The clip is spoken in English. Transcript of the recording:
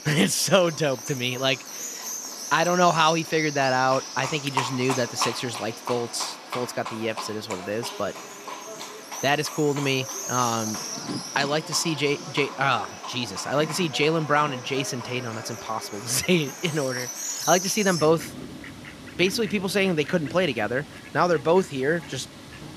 It's so dope to me. Like. I don't know how he figured that out. I think he just knew that the Sixers liked Fultz. Fultz got the yips. It is what it is. But that is cool to me. Um, I like to see J J. Oh Jesus! I like to see Jalen Brown and Jason Tatum. That's impossible to say in order. I like to see them both. Basically, people saying they couldn't play together. Now they're both here. Just